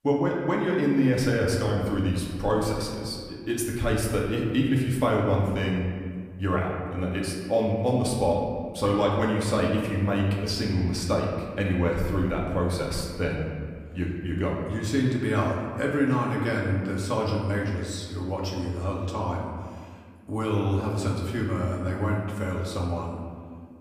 Well, when you're in the SAS going through these processes, it's the case that even if you fail one thing, you're out. And that it's on, on the spot. So, like when you say, if you make a single mistake anywhere through that process, then. You, you got. You seem to be out. Every now and again, the sergeant majors who are watching you the whole time will have a sense of humour and they won't fail someone